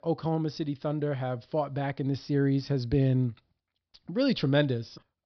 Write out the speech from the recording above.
Oklahoma City Thunder have fought back in this series has been really tremendous